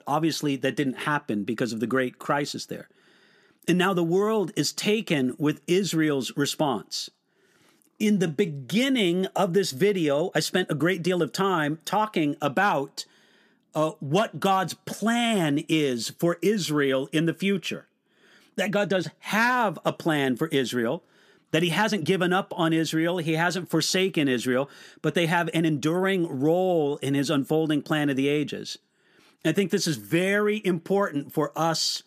obviously that didn't happen because of the great crisis there. And now the world is taken with Israel's response. In the beginning of this video, I spent a great deal of time talking about. Uh, what God's plan is for Israel in the future—that God does have a plan for Israel, that He hasn't given up on Israel, He hasn't forsaken Israel—but they have an enduring role in His unfolding plan of the ages. I think this is very important for us